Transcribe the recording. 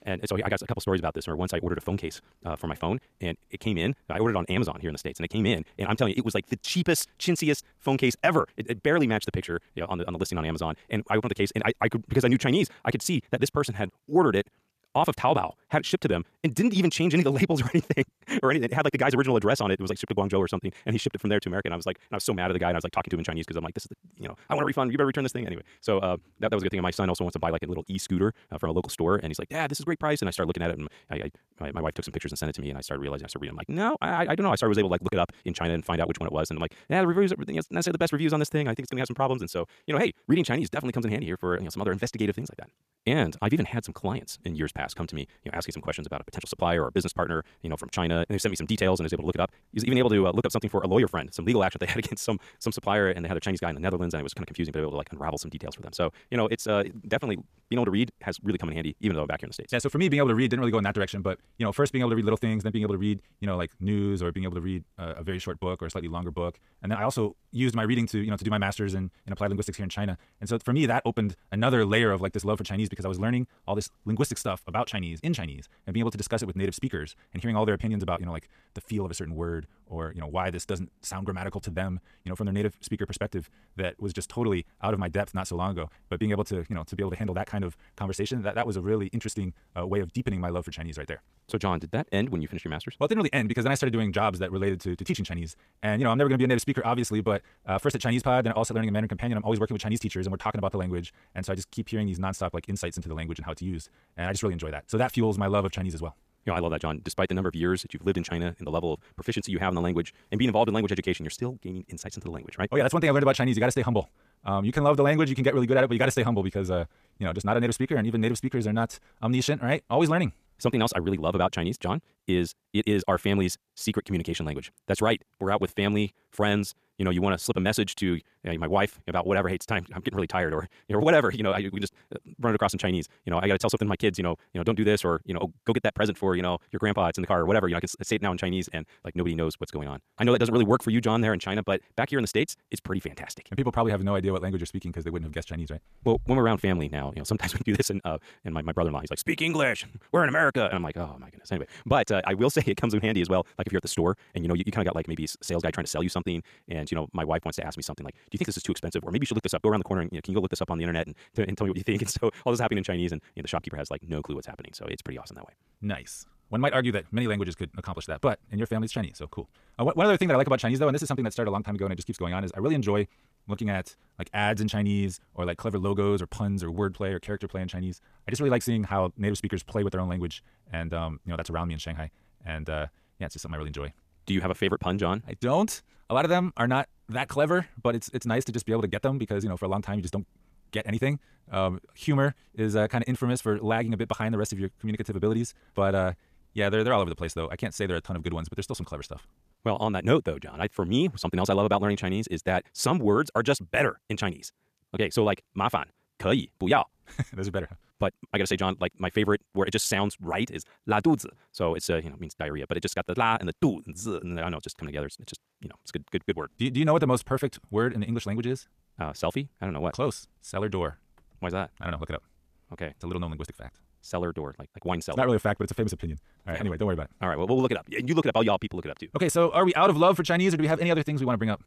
and so I got a couple stories about this. Or once I ordered a phone case uh, for my phone, and it came in. And I ordered it on Amazon here in the states, and it came in, and I'm telling you, it was like the cheapest, chintziest phone case ever it, it barely matched the picture you know, on the on the listing on Amazon and i opened up the case and i i could because i knew chinese i could see that this person had ordered it off of taobao had it shipped to them and didn't even change any of the labels or anything or anything it had like the guy's original address on it it was like shipped to guangzhou or something and he shipped it from there to america and i was like and i was so mad at the guy and i was like talking to him in chinese cuz i'm like this is the you know, I want a refund. You better return this thing anyway. So uh, that that was a good thing. And my son also wants to buy like a little e scooter uh, from a local store, and he's like, Dad, this is great price. And I started looking at it, and I, I, I my wife took some pictures and sent it to me, and I started realizing. I started reading. I'm like, No, I I don't know. I started was able to like look it up in China and find out which one it was, and I'm like, Yeah, the reviews. Yes, I said the best reviews on this thing. I think it's going to have some problems, and so you know, hey. Reading Chinese definitely comes in handy here for you know some other investigative things like that, and I've even had some clients in years past come to me you know asking some questions about a potential supplier or a business partner you know from China, and they've sent me some details and I was able to look it up. He was even able to uh, look up something for a lawyer friend, some legal action that they had against some, some supplier and they had their Chinese guy in the Netherlands, and it was kind of confusing, but they were able to like unravel some details for them. So you know, it's uh, definitely being able to read has really come in handy, even though I'm back here in the States. Yeah so for me, being able to read didn't really go in that direction, but you know, first being able to read little things, then being able to read, you know, like news or being able to read uh, a very short book or a slightly longer book. And then I also used my reading to you know to do my master's in, in applied linguistics here in China. And so for me, that opened another layer of like this love for Chinese, because I was learning all this linguistic stuff about Chinese in Chinese, and being able to discuss it with native speakers and hearing all their opinions about, you know like the feel of a certain word, or you know why this doesn't sound grammatical to them, you know, from their native speaker perspective that was just totally out of my depth not so long ago but being able to you know to be able to handle that kind of conversation that that was a really interesting uh, way of deepening my love for Chinese right there so john did that end when you finished your masters well it didn't really end because then i started doing jobs that related to to teaching chinese and you know i'm never going to be a native speaker obviously but uh, first at Chinese Pod, then at All Set Learning and Mandarin Companion. I'm always working with Chinese teachers, and we're talking about the language. And so I just keep hearing these nonstop like insights into the language and how it's used. And I just really enjoy that. So that fuels my love of Chinese as well. Yeah, you know, I love that, John. Despite the number of years that you've lived in China and the level of proficiency you have in the language, and being involved in language education, you're still gaining insights into the language, right? Oh yeah, that's one thing I have learned about Chinese. You got to stay humble. Um, you can love the language, you can get really good at it, but you got to stay humble because, uh, you know, just not a native speaker, and even native speakers are not omniscient, right? Always learning. Something else I really love about Chinese, John, is it is our family's secret communication language. That's right. We're out with family, friends. You know, you want to slip a message to you know, my wife about whatever, hey, it's time, I'm getting really tired, or or you know, whatever, you know, I we can just run it across in Chinese. You know, I got to tell something to my kids, you know, you know, don't do this or, you know, oh, go get that present for, you know, your grandpa. It's in the car or whatever, you know, I can s- I say it now in Chinese and like nobody knows what's going on. I know that doesn't really work for you John there in China, but back here in the States, it's pretty fantastic. And people probably have no idea what language you're speaking cuz they wouldn't have guessed Chinese, right? well when we're around family now you know sometimes we do this and uh and my, my brother-in-law he's like speak English we're in America and I'm like oh my goodness anyway but uh, I will say it comes in handy as well like if you're at the store and you know you you kind of got like maybe a sales guy trying to sell you something and you know, my wife wants to ask me something like, "Do you think this is too expensive?" Or maybe you should look this up. Go around the corner and you know, can you go look this up on the internet and to, and tell me what you think? And so all this is happening in Chinese, and you know, the shopkeeper has like no clue what's happening. So it's pretty awesome that way. Nice. One might argue that many languages could accomplish that, but in your family, it's Chinese. So cool. Uh, one other thing that I like about Chinese, though, and this is something that started a long time ago and it just keeps going on, is I really enjoy looking at like ads in chinese or like clever logos or puns or wordplay or character play in chinese i just really like seeing how native speakers play with their own language and um, you know that's around me in shanghai and uh, yeah it's just something i really enjoy do you have a favorite pun john i don't a lot of them are not that clever but it's it's nice to just be able to get them because you know for a long time you just don't get anything um, humor is uh, kind of infamous for lagging a bit behind the rest of your communicative abilities but uh, yeah they're they're all over the place though I can't say there're a ton of good ones but there's still some clever stuff well on that note though John I for me something else I love about learning Chinese is that some words are just better in Chinese okay so like mafan bu yao. those are better huh but i got to say john like my favorite word it just sounds right is la z so it's uh, you know it means diarrhea but it just got the la and the and, the and the, i don't know just coming together it's, it's just you know it's a good good good word do you do you know what the most perfect word in the english language is uh selfie i don't know what close cellar door why is that i don't know look it up okay it's a little known linguistic fact cellar door like like wine cellar. It's not really a fact, but it's a famous opinion. All right, yeah. anyway, don't worry about it. All right, well we'll look it up. You look it up, all y'all people look it up too. Okay, so are we out of love for Chinese or do we have any other things we want to bring up?